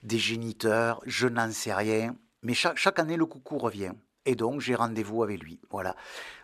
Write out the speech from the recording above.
des géniteurs, je n'en sais rien, mais chaque, chaque année le coucou revient. Et donc, j'ai rendez-vous avec lui. Voilà.